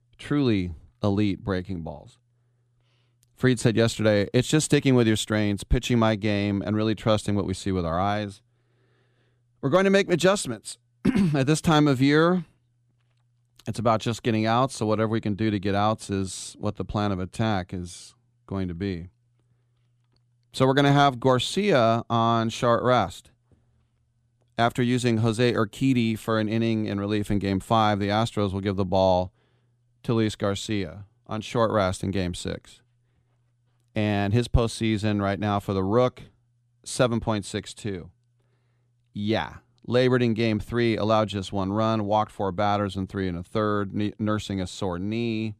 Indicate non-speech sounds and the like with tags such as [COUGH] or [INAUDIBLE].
truly elite breaking balls. Freed said yesterday it's just sticking with your strengths, pitching my game, and really trusting what we see with our eyes. We're going to make adjustments. [CLEARS THROAT] At this time of year, it's about just getting outs. So, whatever we can do to get outs is what the plan of attack is going to be. So, we're going to have Garcia on short rest. After using Jose Urquidy for an inning in relief in Game Five, the Astros will give the ball to Luis Garcia on short rest in Game Six, and his postseason right now for the Rook, 7.62. Yeah, labored in Game Three, allowed just one run, walked four batters in three and a third, nursing a sore knee.